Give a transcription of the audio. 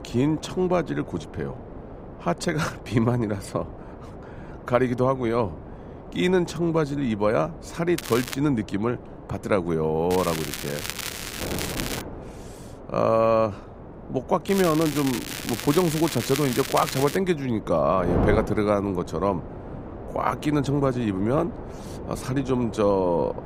긴 청바지를 고집해요. 하체가 비만이라서 가리기도 하고요, 끼는 청바지를 입어야 살이 덜 찌는 느낌을 받더라고요.라고 이렇게 하셨습니다. 목꽉 어, 뭐 끼면은 좀뭐 보정 수고 자체도 이제 꽉 잡아 당겨 주니까 예, 배가 들어가는 것처럼 꽉 끼는 청바지를 입으면 어, 살이 좀 저,